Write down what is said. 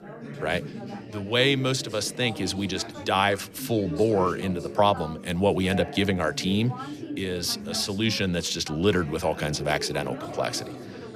right the way most of us think is we just dive full bore into the problem and what we end up giving our team is a solution that's just littered with all kinds of accidental complexity